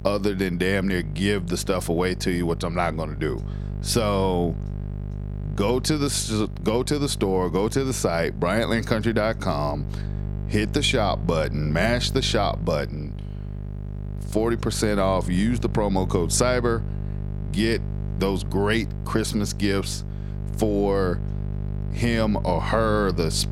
other than damn near give the stuff away to you, which I'm not going to do. So, go to, the, go to the store, go to the site, BryantLandCountry.com, hit the shop button, mash the shop button. 40% off. Use the promo code Cyber. Get those great Christmas gifts for him or her, the